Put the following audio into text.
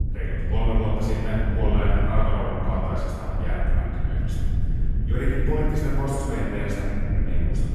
reilut kolme vuotta sitten kuolleen Rautorovan kaltaisesta järkkymättömyydestä. Joidenkin poliittisten vastustajien mielestä mei